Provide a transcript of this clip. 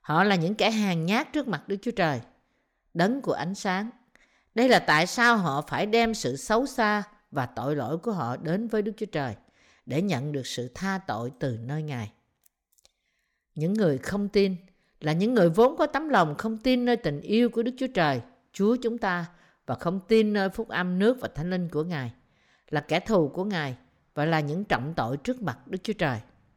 Họ là những kẻ hàng nhát trước mặt Đức Chúa Trời. Đấng của ánh sáng. Đây là tại sao họ phải đem sự xấu xa và tội lỗi của họ đến với Đức Chúa Trời để nhận được sự tha tội từ nơi Ngài. Những người không tin là những người vốn có tấm lòng không tin nơi tình yêu của Đức Chúa Trời, Chúa chúng ta, và không tin nơi phúc âm nước và thánh linh của Ngài là kẻ thù của Ngài và là những trọng tội trước mặt Đức Chúa Trời.